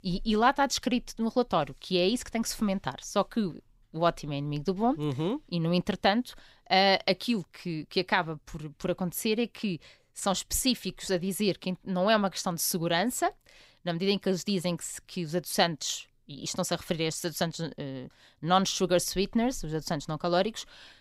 E, e lá está descrito no relatório que é isso que tem que se fomentar. Só que o ótimo é inimigo do bom uhum. e, no entretanto, aquilo que, que acaba por, por acontecer é que são específicos a dizer que não é uma questão de segurança na medida em que eles dizem que, que os adoçantes e estão-se a referir a estes adoçantes uh, non-sugar sweeteners os adoçantes não calóricos